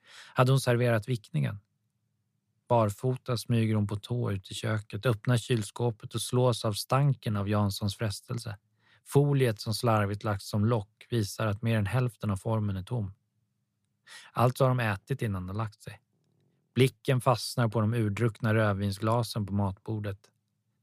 Hade hon serverat vikningen? Barfota smyger hon på tå ut i köket, öppnar kylskåpet och slås av stanken av Janssons frästelse. Foliet som slarvigt lagts som lock visar att mer än hälften av formen är tom. Alltså har de ätit innan de har lagt sig. Blicken fastnar på de urdruckna rödvinsglasen på matbordet,